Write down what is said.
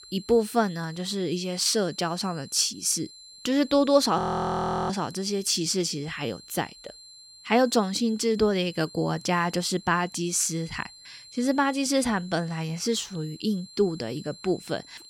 一部分呢，就是一些社交上的歧视，就是多多少少这些歧视其实还有在的。还有种姓制度的一个国家就是巴基斯坦。其实巴基斯坦本来也是属于印度的一个部分